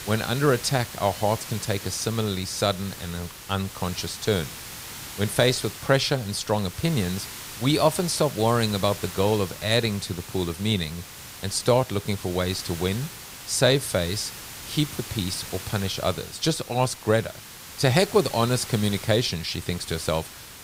When under attack, our hearts can take a similarly sudden and unconscious turn. When faced with pressure and strong opinions, we often stop worrying about the goal of adding to the pool of meaning and start looking for ways to win, save face, keep the peace, or punish others. Just ask Greta. To heck with honest communication, she thinks to herself,